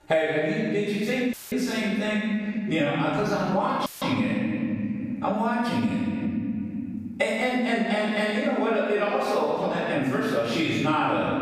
have have you? Did you think the same thing? You know, because I'm watching it. I'm watching it. And, and and and and you know what? It also and first of all, she's not a,